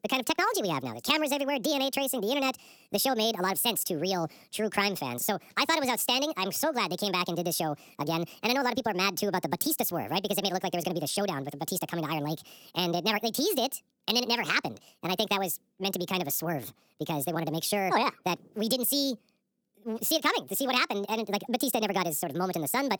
the kind of technology we have now. There's cameras everywhere, DNA tracing, the internet. The show made a lot of sense to real, true crime fans. So I thought it was outstanding. I'm so glad they came back and did this show again. And I know a lot of people are mad too about the Batista swerve, right? Because it made it look like there was going to be the showdown with the Batista coming to Iron Lake. And it never, they teased it. And then it never happened. And I think that was meant to be kind of a swerve because they wanted to make sure oh, yeah. that we didn't see see it coming to see what happened. And it, like Batista never got his sort of moment in the sun, but